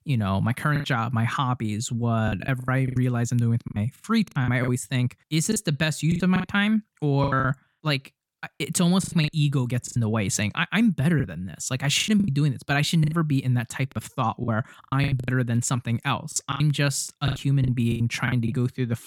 you know my current job my hobbies whatever i realize i'm doing with my free time i always think is this the best use of my time or like it's almost like my ego gets in the way saying, I- I'm better than this. Like, I shouldn't be doing this, but I should never be in that type of thought where I'm better than something else. I'm just a human being trying to go through the